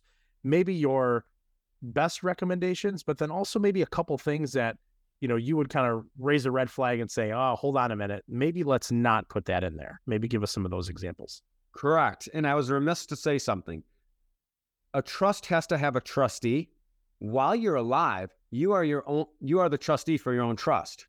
maybe your best recommendations, but then also maybe a couple things that, you know, you would kind of raise a red flag and say, "Oh, hold on a minute, maybe let's not put that in there." Maybe give us some of those examples. Correct. And I was remiss to say something. A trust has to have a trustee. While you're alive, you are your own you are the trustee for your own trust.